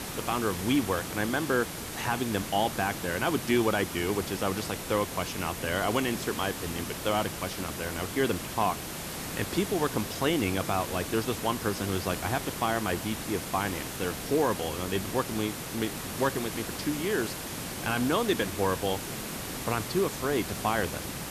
the founder of WeWork, and I remember having them all back there, and I would do what I do, which is I would just like throw a question out there. I wouldn't insert my opinion, but throw out a question out there, and I would hear them talk. And people were complaining about like there's this one person who was like, I have to fire my VP of finance, they're horrible, and they've been working me working with me for two years and I've known they've been horrible but I'm too afraid to fire them